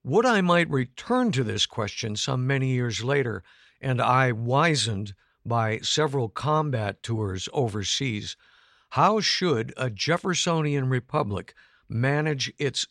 Would I might return to this question some many years later, and I wizened by several combat tours overseas? How should a Jeffersonian republic manage its